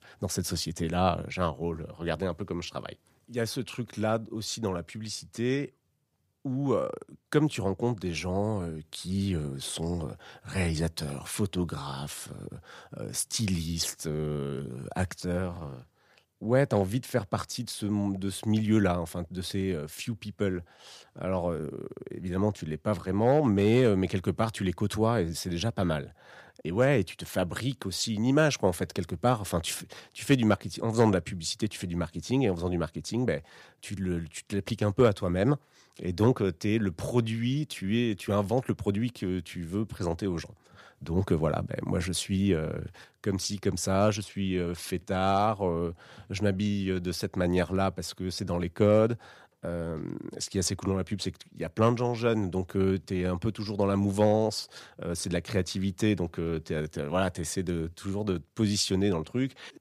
Dans cette société là, j'ai un rôle. Regardez un peu comme je travaille. Il y a ce truc là aussi dans la publicité ou euh, comme tu rencontres des gens euh, qui euh, sont euh, réalisateurs, photographes, euh, stylistes, euh, acteurs, ouais, t'as envie de faire partie de ce, de ce milieu-là, enfin de ces euh, few people. Alors euh, évidemment, tu ne l'es pas vraiment, mais, euh, mais quelque part, tu les côtoies et c'est déjà pas mal. Et ouais, et tu te fabriques aussi une image quoi, en fait quelque part. Enfin, tu fais, tu fais du marketing. En faisant de la publicité, tu fais du marketing, et en faisant du marketing, ben tu le, tu te l'appliques un peu à toi-même. Et donc tu es le produit, tu es, tu inventes le produit que tu veux présenter aux gens. Donc voilà, ben moi je suis euh, comme ci comme ça. Je suis euh, fait tard. Euh, je m'habille de cette manière-là parce que c'est dans les codes. Euh, ce qui est assez cool dans la pub, c'est qu'il y a plein de gens jeunes, donc euh, tu es un peu toujours dans la mouvance, euh, c'est de la créativité, donc euh, tu t'es, voilà, essaies de, toujours de te positionner dans le truc.